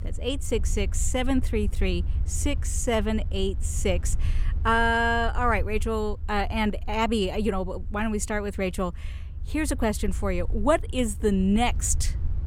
That's 866 733 6786. All right, Rachel uh, and Abby, you know, why don't we start with Rachel? Here's a question for you: What is the next